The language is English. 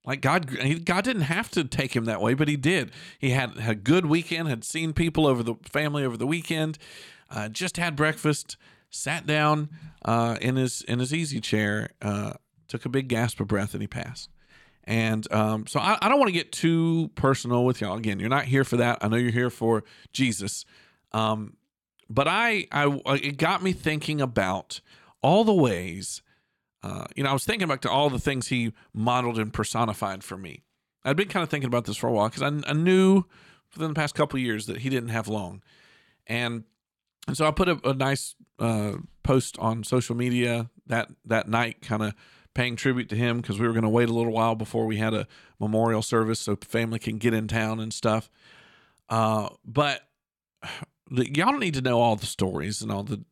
like god he, god didn't have to take him that way but he did he had a good weekend had seen people over the family over the weekend uh, just had breakfast sat down uh, in his in his easy chair uh, took a big gasp of breath and he passed and, um, so I, I don't want to get too personal with y'all again. You're not here for that. I know you're here for Jesus. Um, but I, I, it got me thinking about all the ways, uh, you know, I was thinking about to all the things he modeled and personified for me. I'd been kind of thinking about this for a while because I, I knew within the past couple of years that he didn't have long. And, and so I put a, a nice, uh, post on social media that, that night kind of. Paying tribute to him because we were going to wait a little while before we had a memorial service so family can get in town and stuff. Uh, but y'all don't need to know all the stories and all the